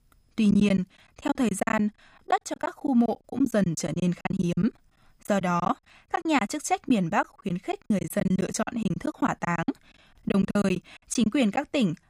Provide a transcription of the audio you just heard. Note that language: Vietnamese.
Tuy nhiên theo thời gian đất cho các khu mộ cũng dần trở nên khan hiếm Do đó, các nhà chức trách miền Bắc khuyến khích người dân lựa chọn hình thức hỏa táng. Đồng thời, chính quyền các tỉnh